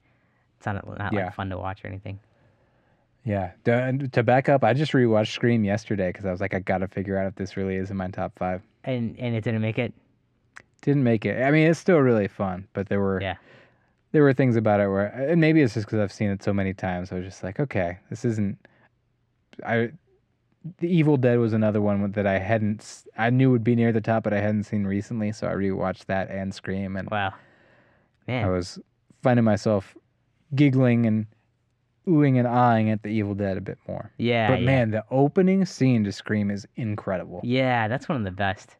It's not not like yeah. fun to watch or anything. Yeah, to, to back up, I just rewatched Scream yesterday because I was like, I gotta figure out if this really is in my top five. And and it didn't make it. Didn't make it. I mean, it's still really fun, but there were yeah. there were things about it where and maybe it's just because I've seen it so many times. I was just like, okay, this isn't. I, The Evil Dead was another one that I hadn't. I knew would be near the top, but I hadn't seen recently, so I rewatched that and Scream and. Wow. Man. I was finding myself giggling and. Ooing and eyeing at the Evil Dead a bit more. Yeah, but man, yeah. the opening scene to Scream is incredible. Yeah, that's one of the best.